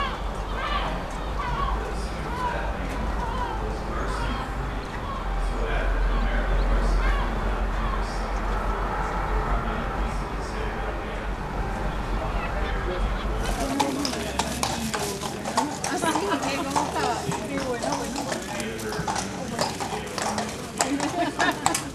and the singer for that band was Marcy Free. So after Kid America, Marcy Free went on to be the singer for Carmine Appice's heavy metal band with bleached blonde hair King Cobra, and then she was the singer for an AOR band called Signal. Who we have heard on a previous AOR AOK episode.